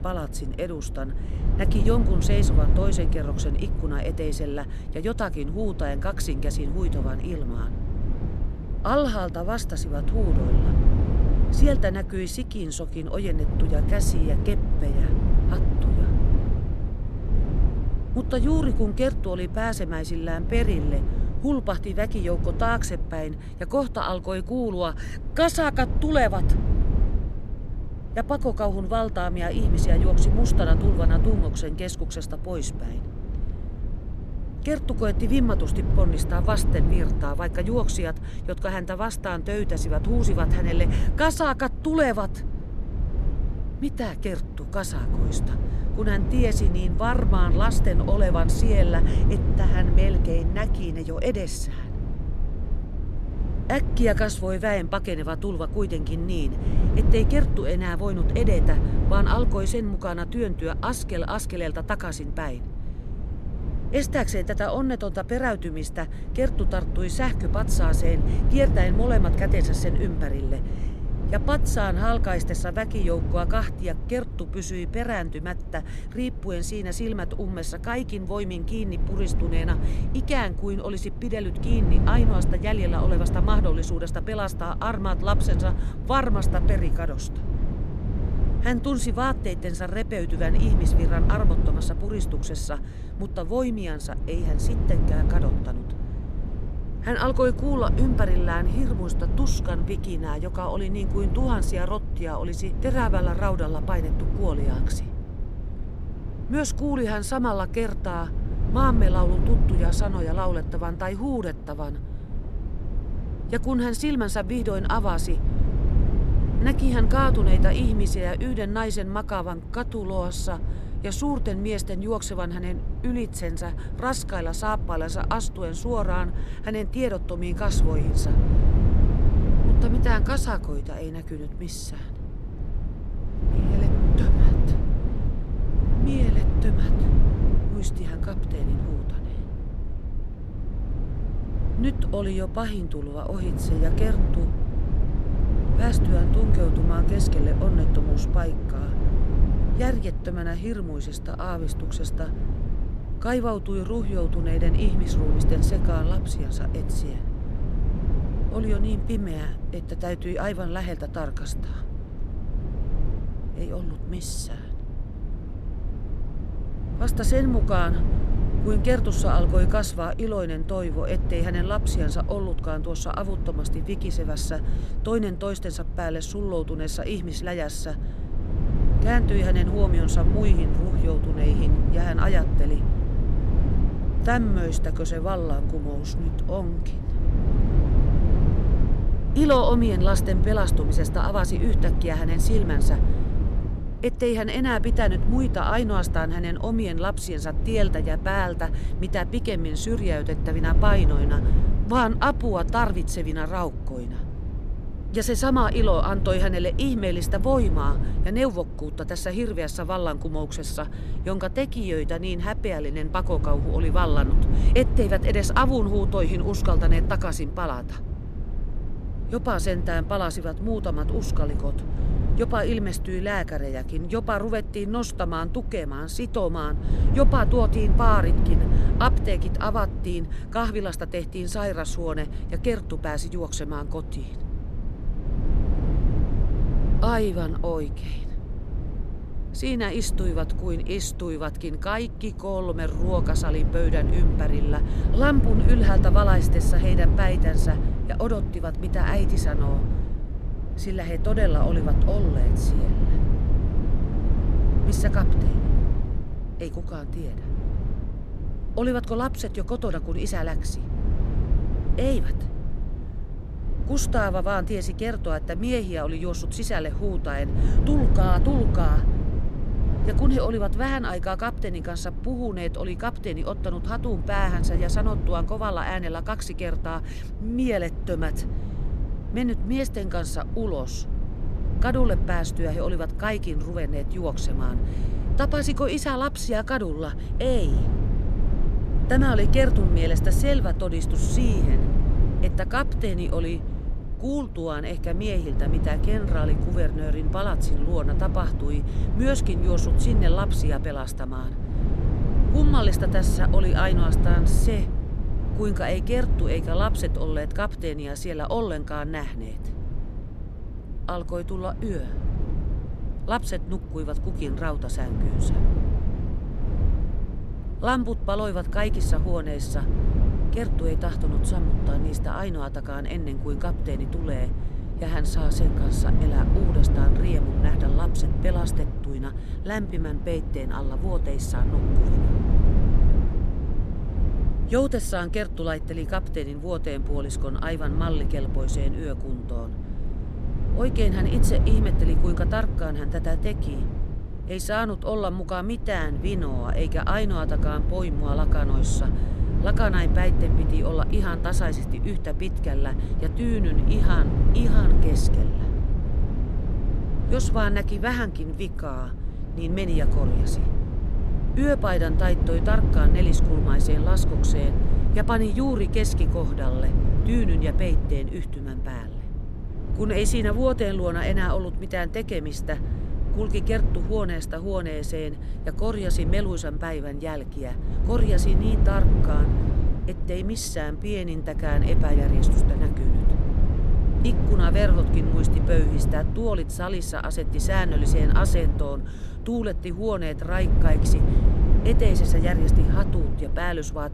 palatsin edustan, näki jonkun seisovan toisen kerroksen ikkuna eteisellä ja jotakin huutaen kaksin käsin huitovan ilmaan. Alhaalta vastasivat huudoilla. Sieltä näkyi sikin sokin ojennettuja käsiä, keppejä, hattuja. Mutta juuri kun kerttu oli pääsemäisillään perille, hulpahti väkijoukko taaksepäin ja kohta alkoi kuulua, kasakat tulevat! ja pakokauhun valtaamia ihmisiä juoksi mustana tulvana tungoksen keskuksesta poispäin. Kerttu koetti vimmatusti ponnistaa vasten virtaa, vaikka juoksijat, jotka häntä vastaan töytäsivät, huusivat hänelle, kasakat tulevat! Mitä Kerttu kasakoista, kun hän tiesi niin varmaan lasten olevan siellä, että hän melkein näki ne jo edessään? Äkkiä kasvoi väen pakeneva tulva kuitenkin niin, ettei kerttu enää voinut edetä, vaan alkoi sen mukana työntyä askel askeleelta takaisin päin. Estääkseen tätä onnetonta peräytymistä, Kerttu tarttui sähköpatsaaseen, kiertäen molemmat kätensä sen ympärille. Ja patsaan halkaistessa väkijoukkoa kahtia kerttu pysyi perääntymättä, riippuen siinä silmät ummessa kaikin voimin kiinni puristuneena, ikään kuin olisi pidellyt kiinni ainoasta jäljellä olevasta mahdollisuudesta pelastaa armaat lapsensa varmasta perikadosta. Hän tunsi vaatteitensa repeytyvän ihmisvirran armottomassa puristuksessa, mutta voimiansa ei hän sittenkään kadottanut – hän alkoi kuulla ympärillään hirmuista tuskan vikinää, joka oli niin kuin tuhansia rottia olisi terävällä raudalla painettu kuoliaaksi. Myös kuuli hän samalla kertaa maamme laulun tuttuja sanoja laulettavan tai huudettavan. Ja kun hän silmänsä vihdoin avasi, Näki hän kaatuneita ihmisiä yhden naisen makavan katuloossa ja suurten miesten juoksevan hänen ylitsensä raskailla saappaillansa astuen suoraan hänen tiedottomiin kasvoihinsa. Mutta mitään kasakoita ei näkynyt missään. Mielettömät, mielettömät, muisti hän kapteenin huutaneen. Nyt oli jo pahintulva ohitse ja kerttu päästyään tunkeutumaan keskelle onnettomuuspaikkaa, järjettömänä hirmuisesta aavistuksesta kaivautui ruhjoutuneiden ihmisruumisten sekaan lapsiansa etsien. Oli jo niin pimeä, että täytyi aivan läheltä tarkastaa. Ei ollut missään. Vasta sen mukaan, kuin kertussa alkoi kasvaa iloinen toivo, ettei hänen lapsiansa ollutkaan tuossa avuttomasti vikisevässä, toinen toistensa päälle sulloutuneessa ihmisläjässä, kääntyi hänen huomionsa muihin ruhjoutuneihin ja hän ajatteli, tämmöistäkö se vallankumous nyt onkin. Ilo omien lasten pelastumisesta avasi yhtäkkiä hänen silmänsä, ettei hän enää pitänyt muita ainoastaan hänen omien lapsiensa tieltä ja päältä mitä pikemmin syrjäytettävinä painoina, vaan apua tarvitsevina raukkoina. Ja se sama ilo antoi hänelle ihmeellistä voimaa ja neuvokkuutta tässä hirveässä vallankumouksessa, jonka tekijöitä niin häpeällinen pakokauhu oli vallannut, etteivät edes avunhuutoihin uskaltaneet takaisin palata. Jopa sentään palasivat muutamat uskalikot, Jopa ilmestyi lääkärejäkin, jopa ruvettiin nostamaan, tukemaan, sitomaan, jopa tuotiin paaritkin, apteekit avattiin, kahvilasta tehtiin sairasuone ja kerttu pääsi juoksemaan kotiin. Aivan oikein. Siinä istuivat kuin istuivatkin kaikki kolme ruokasalin pöydän ympärillä, lampun ylhäältä valaistessa heidän päitänsä ja odottivat, mitä äiti sanoo, sillä he todella olivat olleet siellä. Missä kapteeni? Ei kukaan tiedä. Olivatko lapset jo kotona, kun isä läksi? Eivät. Kustaava vaan tiesi kertoa, että miehiä oli juossut sisälle huutaen, tulkaa, tulkaa. Ja kun he olivat vähän aikaa kapteenin kanssa puhuneet, oli kapteeni ottanut hatun päähänsä ja sanottuaan kovalla äänellä kaksi kertaa, mielettömät. Mennyt miesten kanssa ulos. Kadulle päästyä he olivat kaikin ruvenneet juoksemaan. Tapasiko isä lapsia kadulla? Ei. Tämä oli kertun mielestä selvä todistus siihen, että kapteeni oli, kuultuaan ehkä miehiltä, mitä kenraalikuvernöörin palatsin luona tapahtui, myöskin juossut sinne lapsia pelastamaan. Kummallista tässä oli ainoastaan se, Kuinka ei Kerttu eikä lapset olleet kapteenia siellä ollenkaan nähneet? Alkoi tulla yö. Lapset nukkuivat kukin rautasänkyynsä. Lamput paloivat kaikissa huoneissa. Kerttu ei tahtonut sammuttaa niistä ainoatakaan ennen kuin kapteeni tulee, ja hän saa sen kanssa elää uudestaan riemun nähdä lapset pelastettuina, lämpimän peitteen alla vuoteissaan nukkuvina. Joutessaan Kerttu laitteli kapteenin vuoteenpuoliskon aivan mallikelpoiseen yökuntoon. Oikein hän itse ihmetteli, kuinka tarkkaan hän tätä teki. Ei saanut olla mukaan mitään vinoa eikä ainoatakaan poimua lakanoissa. Lakanain päitten piti olla ihan tasaisesti yhtä pitkällä ja tyynyn ihan, ihan keskellä. Jos vaan näki vähänkin vikaa, niin meni ja korjasi. Yöpaidan taittoi tarkkaan neliskulmaiseen laskokseen ja pani juuri keskikohdalle tyynyn ja peitteen yhtymän päälle. Kun ei siinä vuoteen luona enää ollut mitään tekemistä, kulki kerttu huoneesta huoneeseen ja korjasi meluisan päivän jälkiä. Korjasi niin tarkkaan, ettei missään pienintäkään epäjärjestystä näkynyt. Ikkunaverhotkin muisti pöyhistää, tuolit salissa asetti säännölliseen asentoon, tuuletti huoneet raikkaiksi, eteisessä järjesti hatut ja